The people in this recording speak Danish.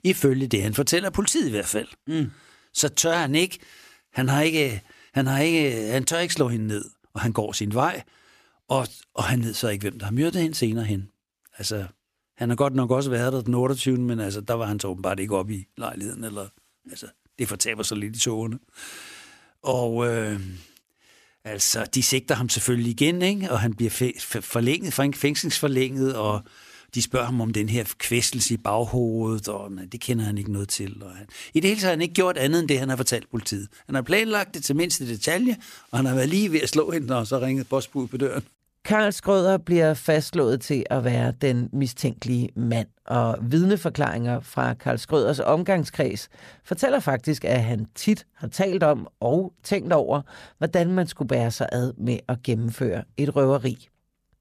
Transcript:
Ifølge det, han fortæller politiet i hvert fald. Mm. Så tør han ikke, han har ikke, han har ikke, han tør ikke slå hende ned, og han går sin vej, og, og, han ved så ikke, hvem der har mødt hende senere hen. Altså, han har godt nok også været der den 28., men altså, der var han så åbenbart ikke oppe i lejligheden, eller, altså, det fortaber så lidt i tågerne. Og, øh, altså, de sigter ham selvfølgelig igen, ikke? Og han bliver fæ- f- forlænget, fængselsforlænget, og de spørger ham om den her kvæstelse i baghovedet, og nej, det kender han ikke noget til. Og han, I det hele taget har han ikke gjort andet, end det, han har fortalt politiet. Han har planlagt det til mindste detalje, og han har været lige ved at slå ind, og så ringede postbud på døren. Karl Skrøder bliver fastslået til at være den mistænkelige mand, og vidneforklaringer fra Karl Skrøders omgangskreds fortæller faktisk, at han tit har talt om og tænkt over, hvordan man skulle bære sig ad med at gennemføre et røveri.